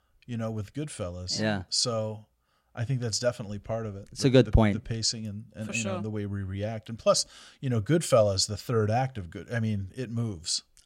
You know, with Goodfellas. Yeah. So, I think that's definitely part of it. It's a good the, point. The pacing and, and you sure. know, the way we react, and plus, you know, Goodfellas, the third act of Good—I mean, it moves.